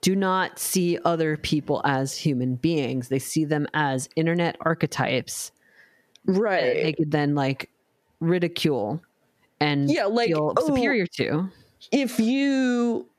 do not see other people as human beings, they see them as internet archetypes. Right. And they could then like ridicule. And yeah, like feel superior oh, to. If you